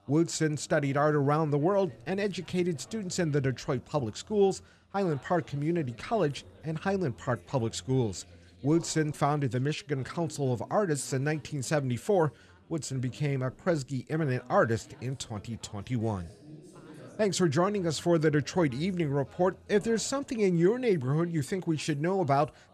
Woodson studied art around the world and educated students in the Detroit Public Schools, Highland Park Community College, and Highland Park Public Schools. Woodson founded the Michigan Council of Artists in 1974. Woodson became a Kresge eminent artist in 2021. Thanks for joining us for the Detroit Evening Report. If there's something in your neighborhood you think we should know about,